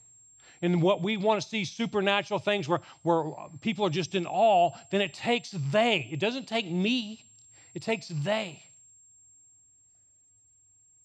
in what we want to see supernatural things where, where people are just in awe then it takes they it doesn't take me it takes they